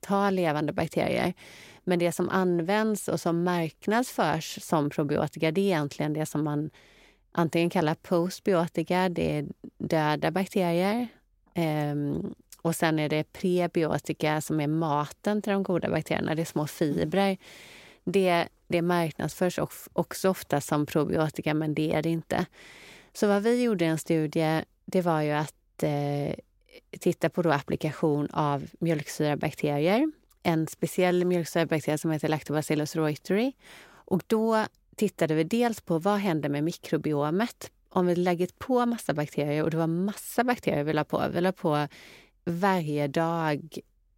ta levande bakterier. Men det som används och som marknadsförs som probiotika det är egentligen det som man antingen kallar postbiotika, det är döda bakterier. Och sen är det prebiotika som är maten till de goda bakterierna, det är små fibrer. Det, det marknadsförs också ofta som probiotika, men det är det inte. Så vad vi gjorde i en studie, det var ju att eh, titta på applikation av mjölksyrabakterier. En speciell mjölksyrabakterie som heter Lactobacillus reuteri. Och då tittade vi dels på vad händer med mikrobiomet om vi lägger på massa bakterier, och det var massa bakterier vi la på. Vi la på varje dag,